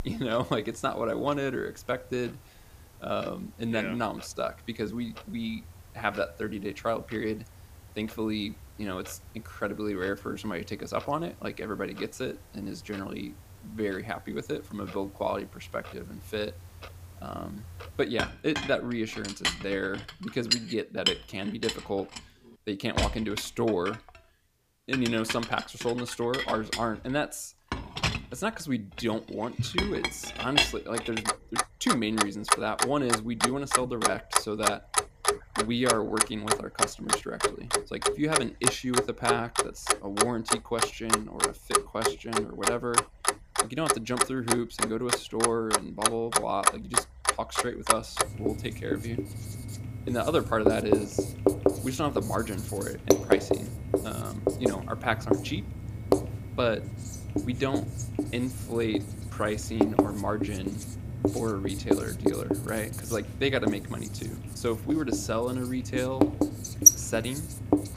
You know, like it's not what I wanted or expected. Um, and then yeah. now I'm stuck because we we have that 30 day trial period. Thankfully, you know, it's incredibly rare for somebody to take us up on it. Like everybody gets it and is generally very happy with it from a build quality perspective and fit. Um, but yeah it, that reassurance is there because we get that it can be difficult that you can't walk into a store and you know some packs are sold in the store ours aren't and that's that's not because we don't want to it's honestly like there's there's two main reasons for that one is we do want to sell direct so that we are working with our customers directly it's like if you have an issue with a pack that's a warranty question or a fit question or whatever like you don't have to jump through hoops and go to a store and blah blah blah. Like you just talk straight with us. We'll take care of you. And the other part of that is we just don't have the margin for it in pricing. Um, you know, our packs aren't cheap, but we don't inflate pricing or margin for a retailer or dealer, right? Cuz like they got to make money too. So if we were to sell in a retail setting,